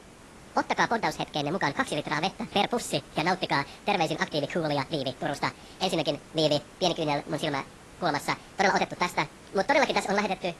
Ottakaa poddaushetkeenne mukaan kaksi litraa vettä per pussi ja nauttikaa terveisin aktiivi coolia, Viivi Turusta. Ensinnäkin Viivi, pieni kyynel mun silmä kulmassa, todella otettu tästä, mutta todellakin tässä on lähetetty